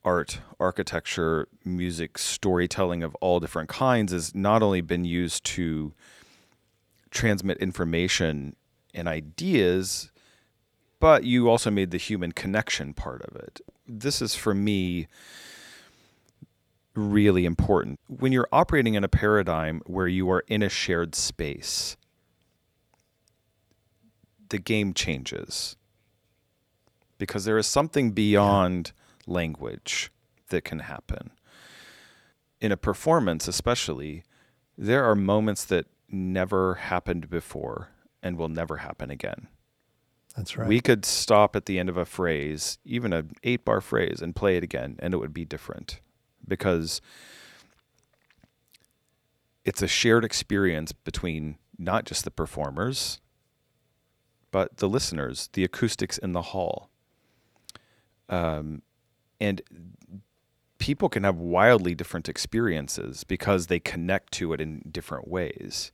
art, architecture, music, storytelling of all different kinds has not only been used to transmit information and ideas. But you also made the human connection part of it. This is for me really important. When you're operating in a paradigm where you are in a shared space, the game changes because there is something beyond language that can happen. In a performance, especially, there are moments that never happened before and will never happen again. That's right. We could stop at the end of a phrase, even an eight bar phrase, and play it again, and it would be different because it's a shared experience between not just the performers, but the listeners, the acoustics in the hall. Um, and people can have wildly different experiences because they connect to it in different ways.